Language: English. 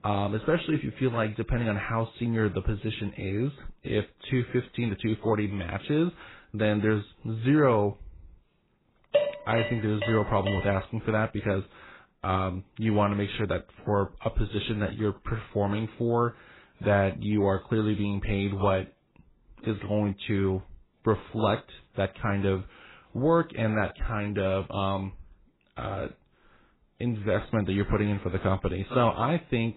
Um, especially if you feel like, depending on how senior the position is, if 215 to 240 matches, then there's zero, I think there's zero problem with asking for that because. Um, you want to make sure that for a position that you're performing for that you are clearly being paid what is going to reflect that kind of work and that kind of um, uh, investment that you're putting in for the company so i think